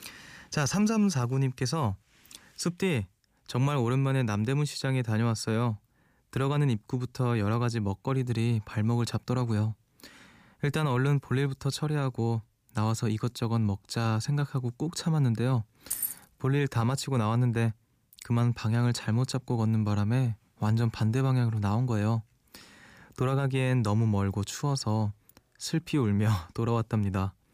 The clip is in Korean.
자 삼삼사구님께서 숲디, 정말 오랜만에 남대문 시장에 다녀왔어요. 들어가는 입구부터 여러 가지 먹거리들이 발목을 잡더라고요. 일단 얼른 볼일부터 처리하고 나와서 이것저것 먹자 생각하고 꼭 참았는데요. 볼일 다 마치고 나왔는데 그만 방향을 잘못 잡고 걷는 바람에 완전 반대 방향으로 나온 거예요. 돌아가기엔 너무 멀고 추워서 슬피 울며 돌아왔답니다.